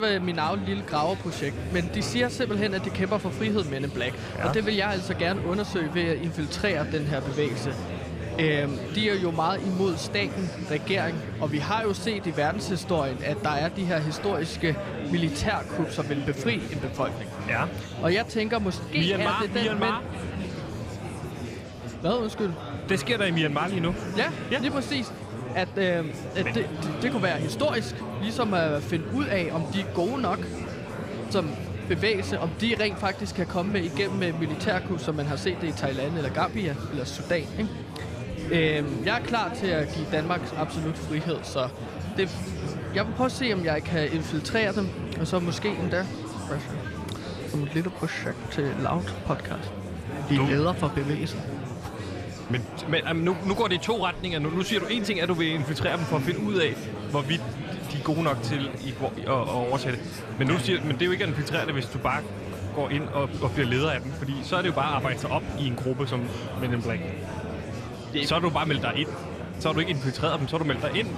var min navn lille graveprojekt, men de siger simpelthen, at de kæmper for frihed med en black, ja. og det vil jeg altså gerne undersøge ved at infiltrere den her bevægelse. Øh, de er jo meget imod staten, regering, og vi har jo set i verdenshistorien, at der er de her historiske militærkub, som vil befri en befolkning. Ja. Og jeg tænker måske at det den. Myanmar. Men... Hvad undskyld? Det sker der i Myanmar lige nu? Ja, ja. lige præcis. At, øh, at Men... det de, de kunne være historisk, ligesom at finde ud af, om de er gode nok som bevægelse, om de rent faktisk kan komme med igennem militærkurs, som man har set det i Thailand eller Gambia eller Sudan. Ikke? Øh, jeg er klar til at give Danmarks absolut frihed, så det, jeg vil prøve at se, om jeg kan infiltrere dem. Og så måske en Sebastian, som et lille projekt til Loud podcast, blive du... leder for bevægelsen. Men, men nu, nu går det i to retninger. Nu, nu siger du en ting, er, at du vil infiltrere dem for at finde ud af, hvorvidt de, de er gode nok til i, hvor, at, at overtage det. Men, ja. nu siger, men det er jo ikke at infiltrere det, hvis du bare går ind og, og bliver leder af dem. Fordi så er det jo bare at arbejde sig op i en gruppe som Men in Black. Det, så er du bare meldt dig ind. Så har du ikke infiltreret dem, så er du meldt dig ind